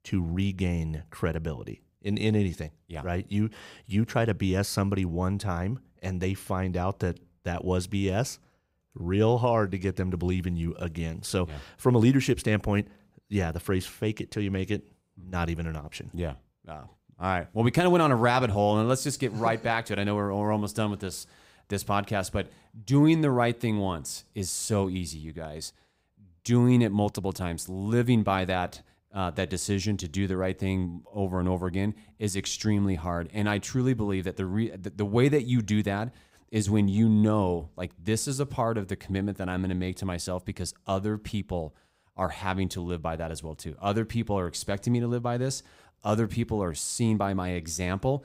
To regain credibility in, in anything, yeah. right? You you try to BS somebody one time and they find out that that was BS, real hard to get them to believe in you again. So, yeah. from a leadership standpoint, yeah, the phrase fake it till you make it, not even an option. Yeah. Wow. All right. Well, we kind of went on a rabbit hole and let's just get right back to it. I know we're, we're almost done with this this podcast, but doing the right thing once is so easy, you guys. Doing it multiple times, living by that. Uh, that decision to do the right thing over and over again is extremely hard. And I truly believe that the, re, the the way that you do that is when you know like this is a part of the commitment that I'm going to make to myself because other people are having to live by that as well too. Other people are expecting me to live by this. Other people are seen by my example.